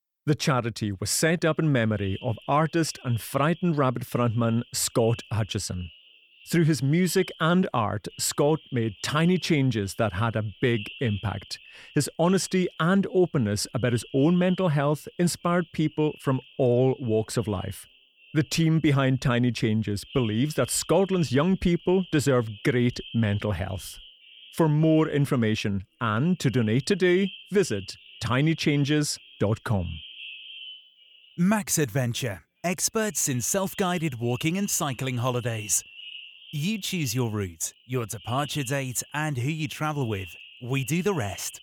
The charity was set up in memory of artist and frightened rabbit frontman Scott Hutchison. Through his music and art, Scott made tiny changes that had a big impact. His honesty and openness about his own mental health inspired people from all walks of life. The team behind Tiny Changes believes that Scotland's young people deserve great mental health. For more information and to donate today, visit tinychanges.com. Max Adventure Experts in self guided walking and cycling holidays. You choose your route, your departure date, and who you travel with. We do the rest.